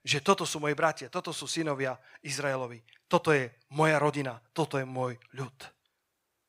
že toto sú moji bratia, toto sú synovia Izraelovi, toto je moja rodina, toto je môj ľud.